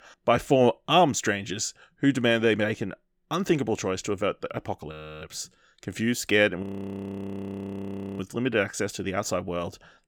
by four armed strangers who demand they make an unthinkable choice to avert the apocalypse. Confused, scared, and with limited access to the outside world,